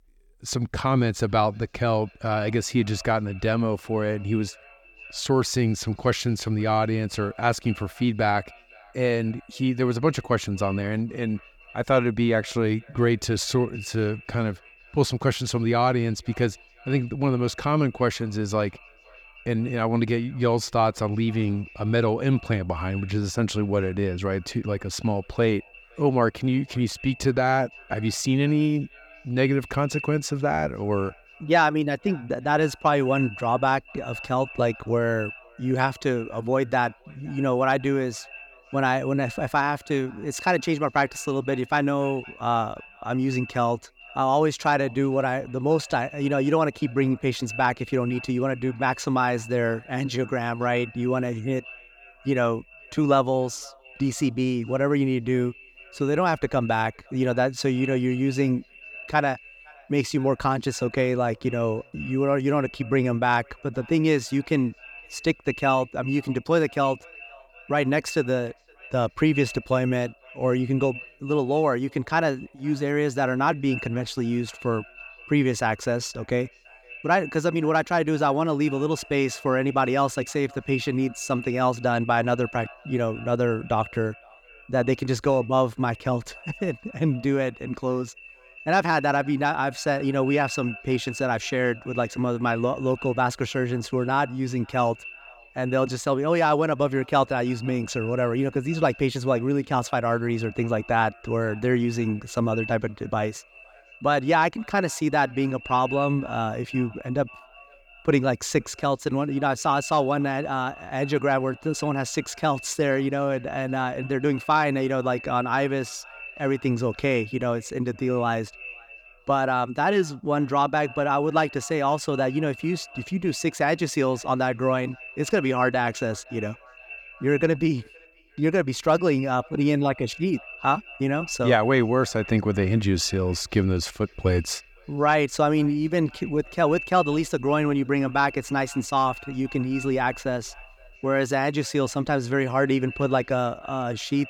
some comments about the kelp. Uh, I guess he had just gotten a demo for it. and He was sourcing some questions from the audience or asking for feedback, and he there was a bunch of questions on there. and And I thought it would be actually great to sort, to kind of pull some questions from the audience because. I think one of the most common questions is like and, and I want to get y'all's thoughts on leaving a metal implant behind which is essentially what it is right to like a small plate Omar can you can you speak to that have you seen any negative consequence of that or Yeah I mean I think that, that is probably one drawback of Kelt like where you have to avoid that you know what I do is when I when if, if I have to it's kind of changed my practice a little bit if I know uh, I'm using Kelt I always try to do what I, the most, I you know, you don't want to keep bringing patients back if you don't need to. You want to do maximize their angiogram, right? You want to hit, you know, two levels, DCB, whatever you need to do so they don't have to come back. You know, that, so, you know, you're using kind of makes you more conscious. Okay. Like, you know, you don't want to keep bringing them back, but the thing is you can stick the CELT, I mean, you can deploy the kelt right next to the, the previous deployment or you can go a little lower you can kind of use areas that are not being conventionally used for previous access okay but i cuz i mean what i try to do is i want to leave a little space for anybody else like say if the patient needs something else done by another you know another doctor that they can just go above my kelt and, and do it and close and i've had that I mean, i've i've said you know we have some patients that i've shared with like some of my lo- local vascular surgeons who are not using kelt and they'll just tell me, oh yeah, I went above your Celt and I used Minx or whatever, you know, because these are like patients with like really calcified arteries or things like that, or they're using some other type of device. But yeah, I can kind of see that being a problem uh, if you end up putting like six Celts in one. You know, I saw I saw one at uh, angiogram where th- someone has six Celts there. You know, and and, uh, and they're doing fine. You know, like on Ivis, everything's okay. You know, it's endothelialized. But um, that is one drawback. But I would like to say also that you know if you if you do six seals on that groin. It's gonna be hard to access, you know. You're gonna be, you're gonna be struggling uh, putting in like a sheath, huh? You know, so yeah, way worse. I think with the hindu seals, given those foot plates, right. So I mean, even k- with Kel, with Kel, at least the Lisa groin when you bring them back, it's nice and soft. You can easily access. Whereas angus seal, sometimes it's very hard to even put like a, a